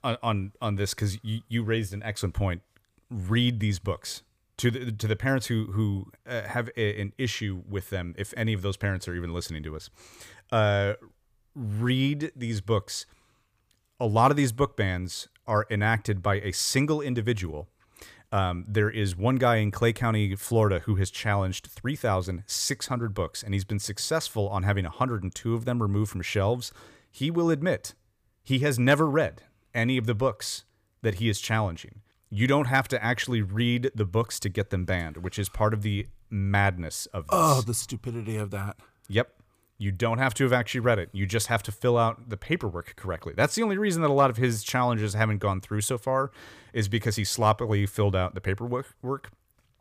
on on this because you, you raised an excellent point read these books to the to the parents who who uh, have a, an issue with them if any of those parents are even listening to us uh, read these books a lot of these book bans are enacted by a single individual um, there is one guy in clay county florida who has challenged 3600 books and he's been successful on having 102 of them removed from shelves he will admit he has never read any of the books that he is challenging you don't have to actually read the books to get them banned which is part of the madness of this. oh the stupidity of that yep you don't have to have actually read it. You just have to fill out the paperwork correctly. That's the only reason that a lot of his challenges haven't gone through so far is because he sloppily filled out the paperwork,